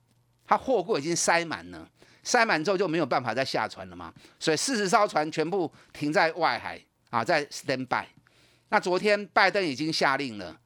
它货柜已经塞满了，塞满之后就没有办法再下船了嘛，所以四十艘船全部停在外海啊，在 stand by。那昨天拜登已经下令